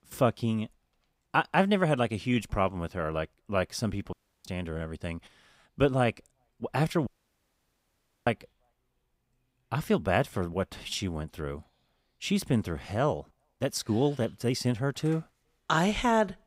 fucking I, i've never had like a huge problem with her like like some people stand her and everything but like after like i feel bad for what she went through she's been through hell that school that they sent her to i had